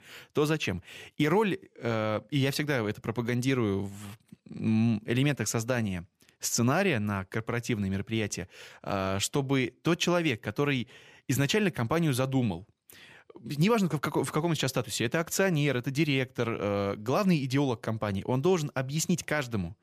то зачем? И роль, э, и я всегда это пропагандирую в элементах создания сценария на корпоративное мероприятие, э, чтобы тот человек, который изначально компанию задумал, Неважно, в каком, в каком сейчас статусе. Это акционер, это директор, главный идеолог компании. Он должен объяснить каждому,